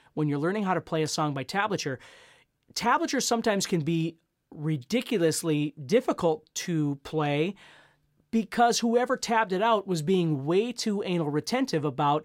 when you're learning how to play a song by tablature, tablature sometimes can be ridiculously difficult to play because whoever tabbed it out was being way too anal retentive about